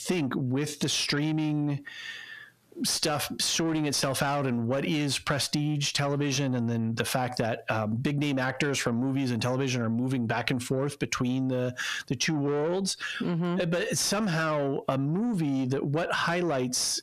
think with the streaming, Stuff sorting itself out, and what is prestige television, and then the fact that um, big name actors from movies and television are moving back and forth between the the two worlds. Mm-hmm. But somehow, a movie that what highlights